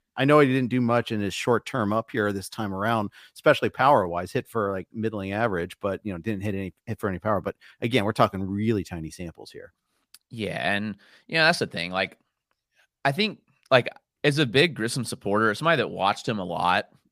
I know he didn't do much in his short term up here this time around, especially power wise, hit for like middling average, but you know didn't hit any hit for any power. But again, we're talking really tiny samples here. Yeah. And you know, that's the thing. Like I think like as a big grissom supporter, somebody that watched him a lot,